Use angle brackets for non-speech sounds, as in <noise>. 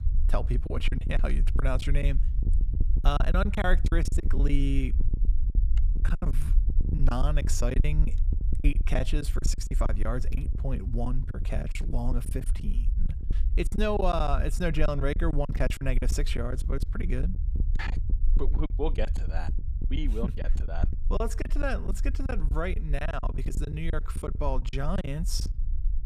tell people what your name how you have to pronounce your name. Uh, an uncharacteristically, kind of non-exciting. Eight catches for sixty-five yards, eight point one per catch, long of fifteen. It's no, uh, it's no Jalen Rager. One catch for negative six yards, but it's pretty good. But we'll get to that. We will get to that. <laughs> well, let's get to that. Let's get to that right now because the New York Football Giants